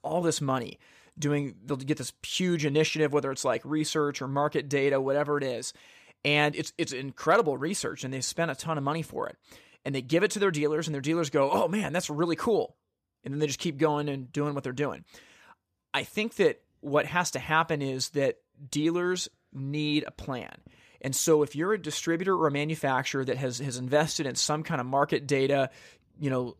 all this money doing they'll get this huge initiative whether it's like research or market data whatever it is and it's it's incredible research and they spend a ton of money for it and they give it to their dealers and their dealers go oh man that's really cool and then they just keep going and doing what they're doing i think that what has to happen is that dealers need a plan and so if you're a distributor or a manufacturer that has, has invested in some kind of market data you know,